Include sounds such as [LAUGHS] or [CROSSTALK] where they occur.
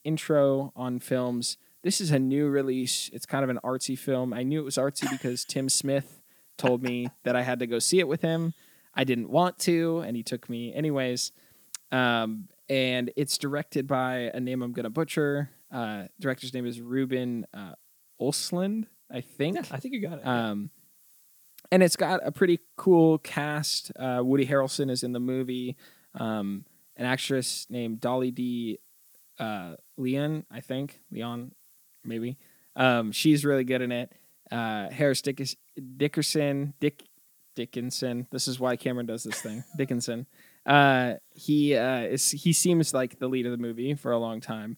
intro on films. This is a new release. It's kind of an artsy film. I knew it was artsy because [LAUGHS] Tim Smith told me that I had to go see it with him. I didn't want to, and he took me anyways. Um, and it's directed by a name I'm going to butcher. Uh, director's name is Ruben uh, Olsland, I think. Yeah, I think you got it. Um, and it's got a pretty cool cast. Uh, Woody Harrelson is in the movie. Um, an actress named Dolly D. Uh, Leon, I think. Leon, maybe. Um, she's really good in it. Uh, Harris Dickis- Dickerson. Dick Dickinson. This is why Cameron does this thing. [LAUGHS] Dickinson. Uh, he, uh, is, he seems like the lead of the movie for a long time.